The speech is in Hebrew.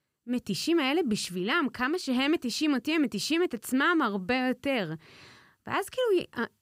מתישים האלה בשבילם. כמה שהם מתישים אותי, הם מתישים את עצמם הרבה יותר. ואז כאילו